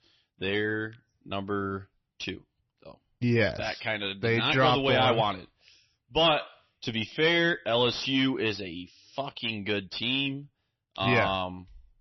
They're number two. So yes. that kind of they not dropped go the way on. I wanted. But to be fair, LSU is a fucking good team. Um yeah.